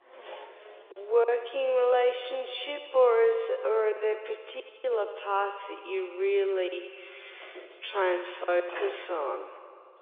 working relationship, or is or are there particular parts that you really try and focus on?